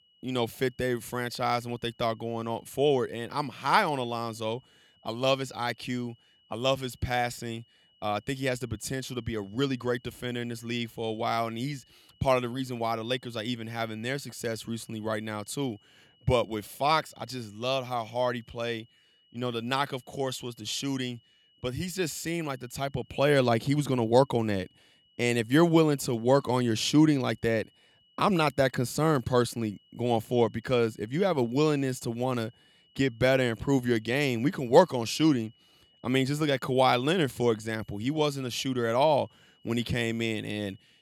you know, fit their franchise and what they thought going on forward. And I'm high on Alonzo. I love his IQ. I love his passing. Uh, i think he has the potential to be a really great defender in this league for a while and he's part of the reason why the lakers are even having their success recently right now too but with fox i just love how hard he played you know the knock of course was the shooting but he just seemed like the type of player like he was going to work on that and if you're willing to work on your shooting like that i'm not that concerned personally going forward because if you have a willingness to want to get better and improve your game we can work on shooting I mean, just look at Kawhi Leonard, for example. He wasn't a shooter at all when he came in, and